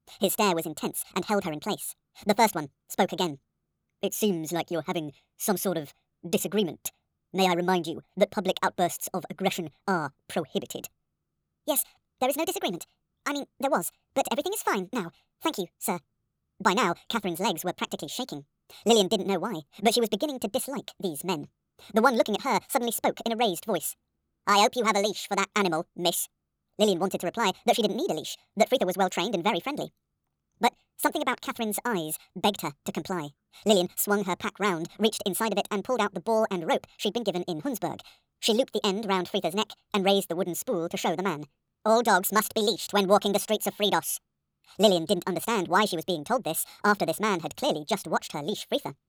his stare was intense and held her in place the first one spoke again it seems like you're having some sort of disagreement may i remind you that public outbursts of aggression are. Prohibited. Yes, there is no disagreement. I mean, there was, but everything is fine now. Thank you, sir. By now, Catherine's legs were practically shaking. Lillian didn't know why, but she was beginning to dislike these men. The one looking at her suddenly spoke in a raised voice. I hope you have a leash for that animal, miss. Lillian wanted to reply that she didn't need a leash. That Fritha was well trained and very friendly. But something about Catherine's eyes begged her to comply. Lillian swung her pack round, reached inside of it, and pulled out the ball and rope she'd been given in Hunsberg. She looped the end round Fritha's neck and raised the wooden spool to show the man. All dogs must be leashed when walking the streets of Friedos. Lillian didn't understand why she was being told this after this man had clearly just watched her leash Freether.